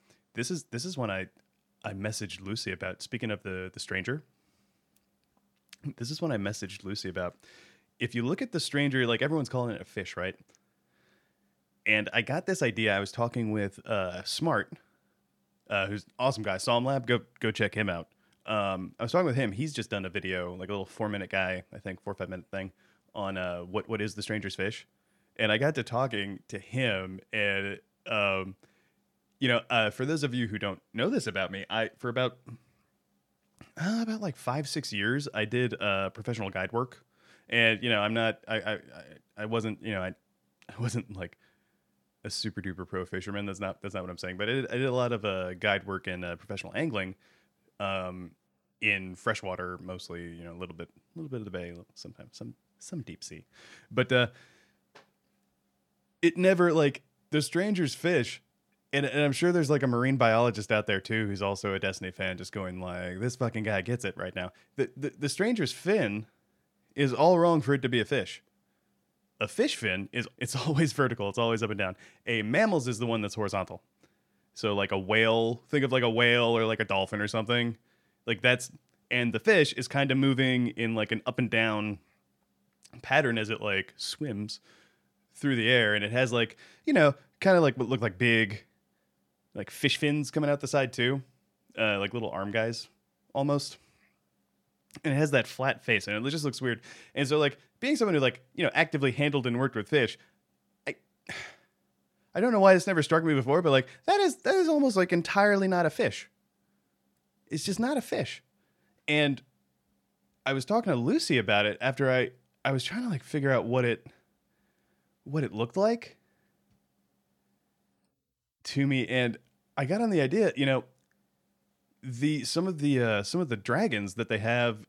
this is this is one I I messaged Lucy about speaking of the the stranger. This is when I messaged Lucy about. If you look at the stranger, like everyone's calling it a fish, right? And I got this idea. I was talking with uh Smart, uh, who's an awesome guy, Psalm Lab. Go go check him out. Um, I was talking with him. He's just done a video, like a little four minute guy, I think four or five minute thing, on uh what what is the stranger's fish? And I got to talking to him and um you know uh, for those of you who don't know this about me i for about uh, about like five six years i did uh professional guide work and you know i'm not i i i wasn't you know i, I wasn't like a super duper pro fisherman that's not that's not what i'm saying but i did, I did a lot of uh guide work in uh, professional angling um in freshwater mostly you know a little bit a little bit of the bay sometimes some some deep sea but uh it never like the stranger's fish and, and I'm sure there's like a marine biologist out there too who's also a Destiny fan, just going like, this fucking guy gets it right now. The, the the stranger's fin is all wrong for it to be a fish. A fish fin is it's always vertical, it's always up and down. A mammal's is the one that's horizontal. So like a whale, think of like a whale or like a dolphin or something, like that's. And the fish is kind of moving in like an up and down pattern as it like swims through the air, and it has like you know kind of like what look like big like fish fins coming out the side too uh, like little arm guys almost and it has that flat face and it just looks weird and so like being someone who like you know actively handled and worked with fish i i don't know why this never struck me before but like that is that is almost like entirely not a fish it's just not a fish and i was talking to lucy about it after i i was trying to like figure out what it what it looked like to me and I got on the idea, you know, the some of the uh, some of the dragons that they have